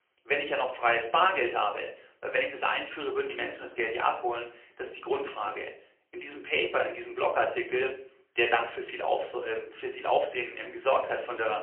wenn ich ja noch freies Bargeld habe? Weil wenn ich das einführe, würden die Menschen das Geld ja abholen. Das ist die Grundfrage. In diesem Paper, in diesem Blogartikel, der dann für viel, Aufso- für viel Aufsehen gesorgt hat von der,